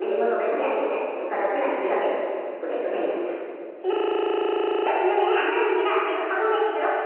일몰법을 합의하지 못해 국가적 혼란이 불가피해졌습니다. 보도에 조태인 기자입니다. 지난달 올해로 종료되는 안전운임제가 계속 적용될 수 있도록